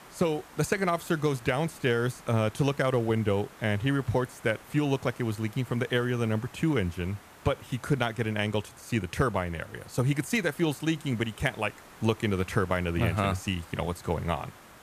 So the second officer goes downstairs uh, to look out a window, and he reports that fuel looked like it was leaking from the area of the number two engine, but he could not get an angle to see the turbine area. So he could see that fuel's leaking, but he can't like look into the turbine of the uh-huh. engine to see you know what's going on.